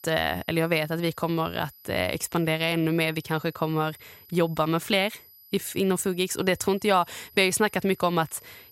Eh, eller jag vet att vi kommer att eh, expandera ännu mer. Vi kanske kommer jobba med fler. I, inom Fugix. Och det tror inte jag. Vi har ju snackat mycket om att